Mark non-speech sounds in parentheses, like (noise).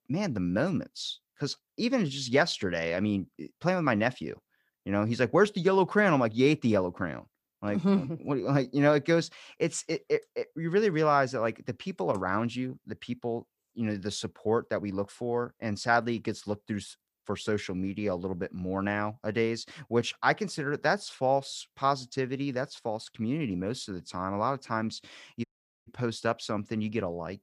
man the moments because even just yesterday i mean playing with my nephew you know, he's like, where's the yellow crown? I'm like, you ate the yellow crown. Like, (laughs) like, you know, it goes, it's, it, it, it. you really realize that, like, the people around you, the people, you know, the support that we look for. And sadly, it gets looked through for social media a little bit more nowadays, which I consider that's false positivity. That's false community most of the time. A lot of times you post up something, you get a